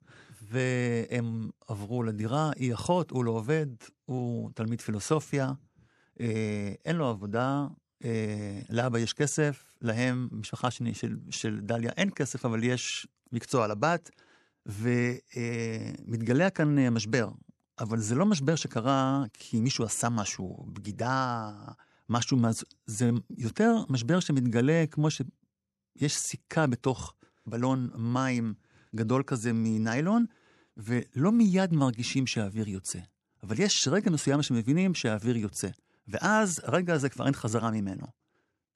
והם עברו לדירה, היא אחות, הוא לא עובד, הוא תלמיד פילוסופיה, אין לו עבודה. Uh, לאבא יש כסף, להם משפחה של, של דליה אין כסף, אבל יש מקצוע לבת. ומתגלה uh, כאן uh, משבר, אבל זה לא משבר שקרה כי מישהו עשה משהו, בגידה, משהו, זה יותר משבר שמתגלה כמו שיש סיכה בתוך בלון מים גדול כזה מניילון, ולא מיד מרגישים שהאוויר יוצא. אבל יש רגע מסוים שמבינים שהאוויר יוצא. ואז, הרגע הזה כבר אין חזרה ממנו.